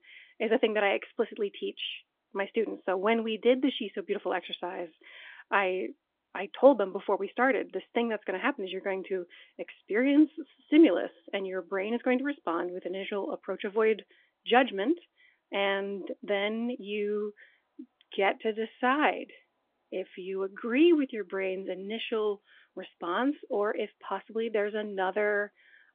is a thing that I explicitly teach my students so when we did the she's so beautiful exercise, I I told them before we started this thing that's going to happen is you're going to experience stimulus and your brain is going to respond with initial approach avoid judgment and then you get to decide if you agree with your brain's initial response or if possibly there's another